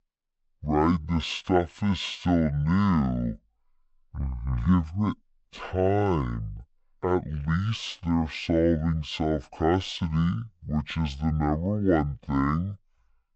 right? This stuff is still new. Mm-hmm. Give it time. At least they're solving self custody, which is the number one thing.